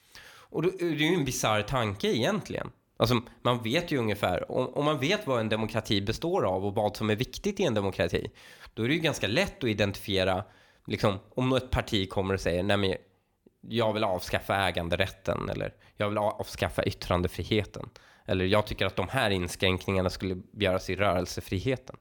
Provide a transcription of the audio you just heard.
och då är det är ju en bisarr tanke egentligen alltså man vet ju ungefär om, om man vet vad en demokrati består av och vad som är viktigt i en demokrati då är det ju ganska lätt att identifiera liksom, om något parti kommer och säger nej jag vill avskaffa äganderätten eller jag vill avskaffa yttrandefriheten. Eller jag tycker att de här inskränkningarna skulle göras i rörelsefriheten.